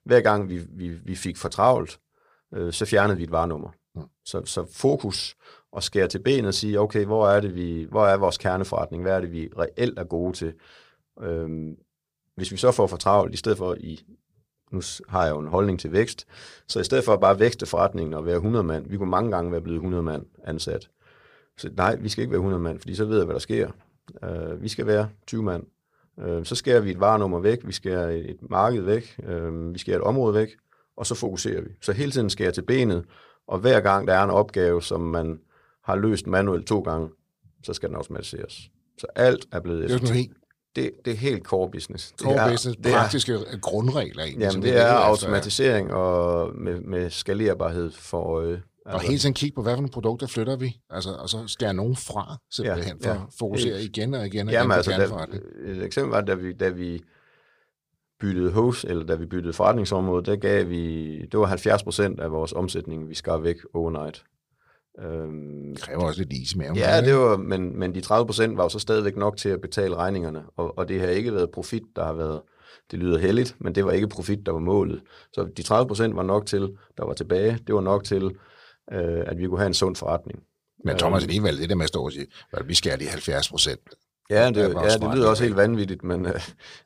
hver gang vi, vi, vi fik fortravlt så fjernede vi et varenummer. Så, så fokus og skærer til ben og siger okay, hvor er det vi hvor er vores kerneforretning? Hvad er det, vi reelt er gode til? Hvis vi så får for travlt, i stedet for i nu har jeg jo en holdning til vækst, så i stedet for at bare vækste forretningen og være 100 mand, vi kunne mange gange være blevet 100 mand ansat. Så nej, vi skal ikke være 100 mand, fordi så ved jeg, hvad der sker. Vi skal være 20 mand. Så skærer vi et varenummer væk, vi skærer et marked væk, vi skærer et område væk og så fokuserer vi. Så hele tiden sker jeg til benet, og hver gang der er en opgave, som man har løst manuelt to gange, så skal den automatiseres. Så alt er blevet... Det, det er helt core business. Core det er, business, praktiske det er, grundregler, er, det er, grundregler egentlig. Jamen det er, det er indenfor, automatisering og med, med skalerbarhed for... Øh, og altså, hele tiden kigge på, hvilken produkt der flytter vi, altså, og så jeg nogen fra, simpelthen ja, ja, for at fokusere et, igen og igen. Og igen og ja, men altså der, det. et eksempel var, da vi... Da vi byttede host, eller da vi byttede forretningsområde, der gav vi, det var 70 af vores omsætning, vi skar væk overnight. det um, kræver også lidt is med, om Ja, det var, var men, men, de 30 var jo så stadigvæk nok til at betale regningerne, og, og det har ikke været profit, der har været, det lyder heldigt, men det var ikke profit, der var målet. Så de 30 var nok til, der var tilbage, det var nok til, uh, at vi kunne have en sund forretning. Men Thomas, um, valgte det er det der at vi skal have de 70 Ja, det, det, er ja smart, det, lyder også helt vanvittigt, men,